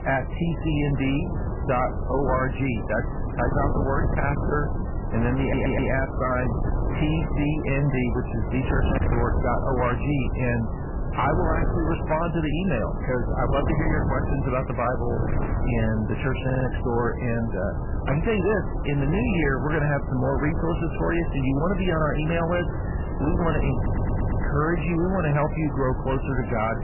at t c n d o r g that's type out the word pastor and then the at sign t c n d which is the church next door dot and I will actually respond to the email because I love to hear your questions about the Bible and the church next door. And uh, I can tell you this in the new year, we're going to have some more resources for you. So you want to be on our email list. We want to encourage you, we want to help you grow closer to God.